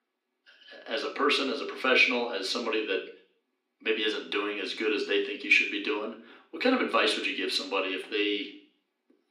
as a person as a professional as somebody that maybe isn't doing as good as they think you should be doing what kind of advice would you give somebody if they